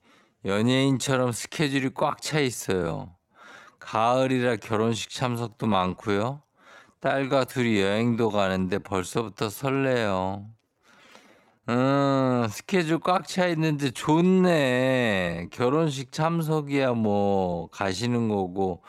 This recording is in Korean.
연예인처럼 스케줄이 꽉차 있어요. 가을이라 결혼식 참석도 많고요. 딸과 둘이 여행도 가는데 벌써부터 설레요. 음, 스케줄 꽉차 있는데 좋네. 결혼식 참석이야 뭐 가시는 거고